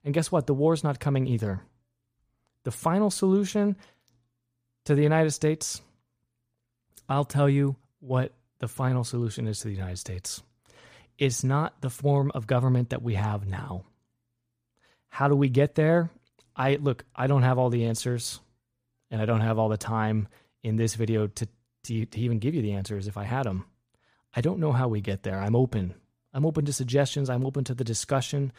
And guess what? The war is not coming either. The final solution to the United States, I'll tell you what the final solution is to the United States. It's not the form of government that we have now. How do we get there? I look, I don't have all the answers, and I don't have all the time in this video to, to, to even give you the answers if I had them. I don't know how we get there. I'm open. I'm open to suggestions. I'm open to the discussion.